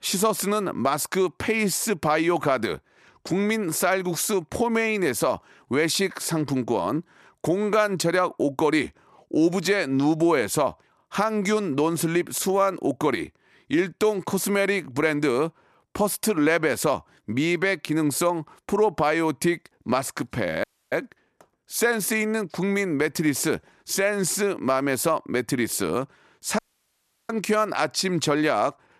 씻어쓰는 마스크 페이스 바이오가드 국민 쌀국수 포메인에서 외식 상품권, 공간 절약 옷걸이 오브제 누보에서 항균 논슬립 수환 옷걸이, 일동 코스메릭 브랜드 퍼스트 랩에서 미백 기능성 프로바이오틱 마스크팩, 센스 있는 국민 매트리스 센스 맘에서 매트리스, 상쾌한 아침 전략